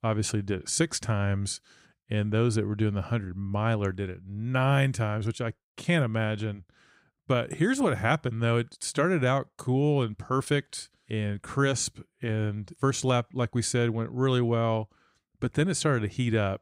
obviously did it six times. And those that were doing the hundred miler did it nine times, which I can't imagine. But here's what happened though. It started out cool and perfect and crisp and first lap, like we said, went really well. But then it started to heat up.